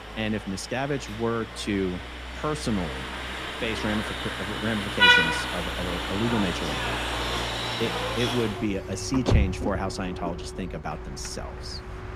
And if Miscavige were to personally face ramific- ramifications of, of a, a legal nature like that, it it would be a, a sea change for how Scientologists think about themselves.